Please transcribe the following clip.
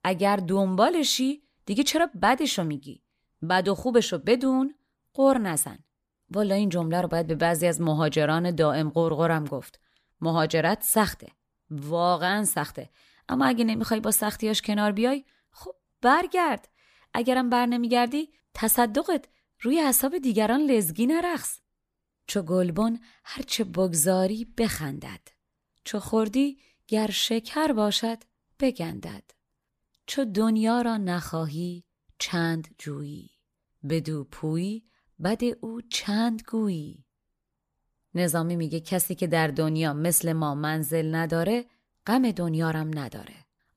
اگر دنبالشی دیگه چرا بدشو میگی؟ بد و خوبشو بدون قر نزن والا این جمله رو باید به بعضی از مهاجران دائم غرغرم گفت مهاجرت سخته واقعا سخته اما اگه نمیخوای با سختیاش کنار بیای خب برگرد اگرم بر نمیگردی تصدقت روی حساب دیگران لزگی نرخص چو گلبون هرچه بگذاری بخندد چو خوردی گر شکر باشد بگندد چو دنیا را نخواهی چند جویی بدو پویی بد او چند گویی نظامی میگه کسی که در دنیا مثل ما منزل نداره غم دنیا رم نداره